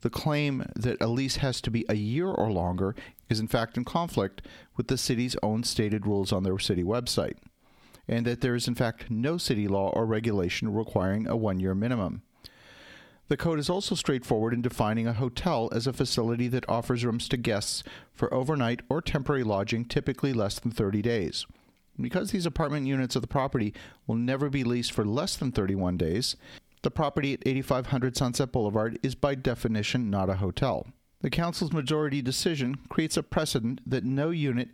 the claim that a lease has to be a year or longer is in fact in conflict with the city's own stated rules on their city website, and that there is in fact no city law or regulation requiring a one year minimum. The code is also straightforward in defining a hotel as a facility that offers rooms to guests for overnight or temporary lodging, typically less than 30 days. Because these apartment units of the property will never be leased for less than 31 days, the property at 8500 Sunset Boulevard is by definition not a hotel. The council's majority decision creates a precedent that no unit